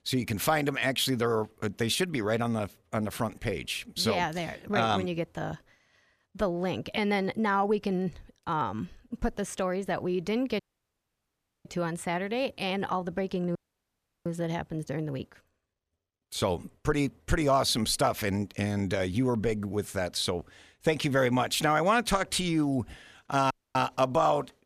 so you can find them. Actually, they they should be right on the on the front page. So, yeah, there right um, when you get the the link. And then now we can um, put the stories that we didn't get to on Saturday and all the breaking news that happens during the week. So pretty, pretty awesome stuff, and and uh, you were big with that, so thank you very much. Now I want to talk to you uh, about